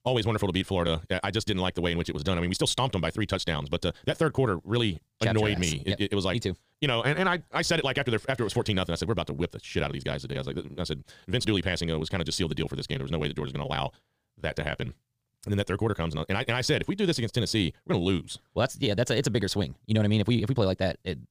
Always wonderful to beat Florida. I just didn't like the way in which it was done. I mean, we still stomped them by three touchdowns, but uh, that third quarter really Chapter annoyed ass. me. It, yep. it, it was like me too, you know. And and I, I said it like after their after it was fourteen nothing. I said we're about to whip the shit out of these guys today. I was like, I said. Vince Dooley passing uh, was kind of just sealed the deal for this game. There was no way that Georgia was going to allow that to happen. And then that third quarter comes, and I, and I and I said, if we do this against Tennessee, we're going to lose. Well, that's yeah, that's a it's a bigger swing. You know what I mean? If we if we play like that, it,